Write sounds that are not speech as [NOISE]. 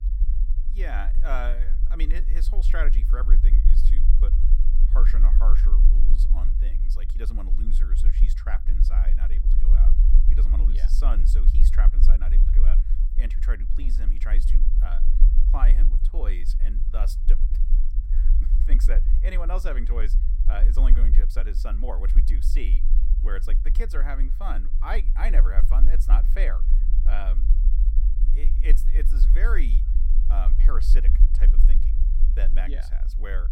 [LAUGHS] yeah. Uh, I mean, his whole strategy for everything is to put harsher and harsher rules on things. Like, he doesn't want to lose her, so she's trapped inside, not able to go out. He doesn't want to lose yeah. his son, so he's trapped inside, not able to go out. And to try to please him, he tries to uh, ply him with toys and thus de- [LAUGHS] thinks that anyone else having toys uh, is only going to upset his son more, which we do see, where it's like the kids are having fun. I, I never have fun. That's not fair. Um, it, it's it's this very um, parasitic type of thinking that Magnus yeah. has, where